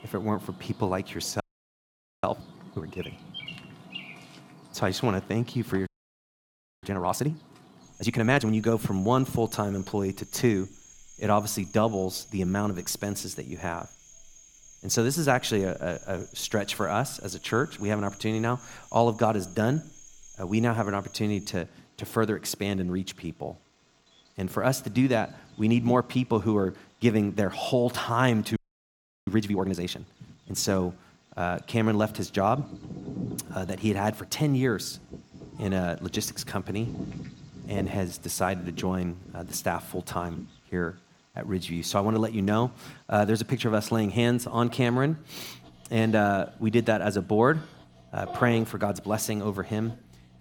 if it weren't for people like yourself who are giving. So I just want to thank you for your generosity. As you can imagine, when you go from one full time employee to two, it obviously doubles the amount of expenses that you have. And so, this is actually a, a stretch for us as a church. We have an opportunity now. All of God is done. Uh, we now have an opportunity to, to further expand and reach people. And for us to do that, we need more people who are giving their whole time to Ridgeview Organization. And so, uh, Cameron left his job uh, that he had had for 10 years in a logistics company. And has decided to join uh, the staff full time here at Ridgeview. So I wanna let you know uh, there's a picture of us laying hands on Cameron, and uh, we did that as a board, uh, praying for God's blessing over him